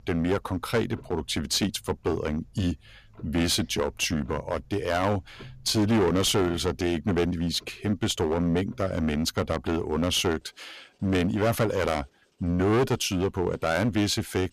den mere konkrete produktivitetsforbedring i visse jobtyper. Og det er jo. Tidlige undersøgelser, det er ikke nødvendigvis kæmpe store mængder af mennesker, der er blevet undersøgt, men i hvert fald er der noget, der tyder på, at der er en vis